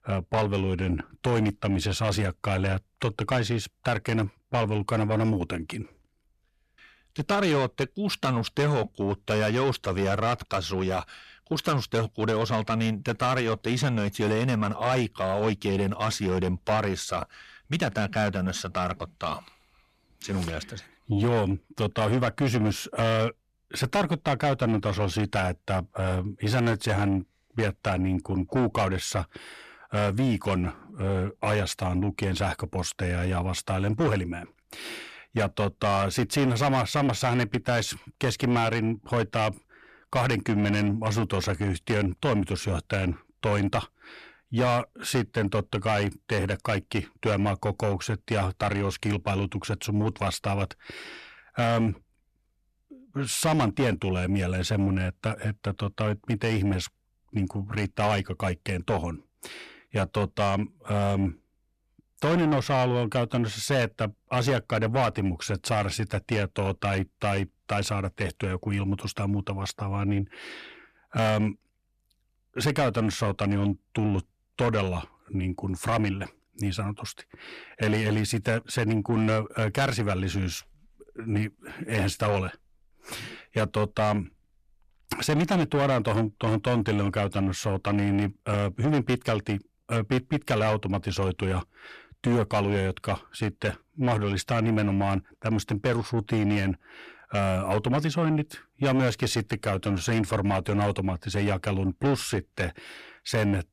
palveluiden toimittamisessa asiakkaille ja totta kai siis tärkeänä palvelukanavana muutenkin. Te tarjoatte kustannustehokkuutta ja joustavia ratkaisuja. Kustannustehokkuuden osalta niin te tarjoatte isännöitsijöille enemmän aikaa oikeiden asioiden parissa. Mitä tämä käytännössä tarkoittaa? sinun mielestäsi? Joo, tota, hyvä kysymys. Se tarkoittaa käytännön tasolla sitä, että isännöitsijähän viettää niin kuin kuukaudessa viikon ajastaan lukien sähköposteja ja vastailen puhelimeen. Ja tota, sitten siinä sama, samassa hänen pitäisi keskimäärin hoitaa 20 asuntosakeyhtiön toimitusjohtajan tointa, ja sitten totta kai tehdä kaikki työmaakokoukset ja tarjouskilpailutukset ja muut vastaavat. Öm, saman tien tulee mieleen semmoinen, että, että tota, et miten ihmeessä niin riittää aika kaikkeen tohon Ja tota, öm, toinen osa-alue on käytännössä se, että asiakkaiden vaatimukset saada sitä tietoa tai, tai, tai saada tehtyä joku ilmoitus tai muuta vastaavaa, niin, öm, se käytännössä otani on tullut todella niin kuin framille niin sanotusti. Eli, eli sitä, se niin kuin kärsivällisyys, niin eihän sitä ole. Ja tota, se, mitä me tuodaan tuohon, tontille on käytännössä ota, niin, hyvin pitkälti, pitkälle automatisoituja työkaluja, jotka sitten mahdollistaa nimenomaan tämmöisten perusrutiinien automatisoinnit ja myöskin sitten käytännössä informaation automaattisen jakelun plus sitten sen,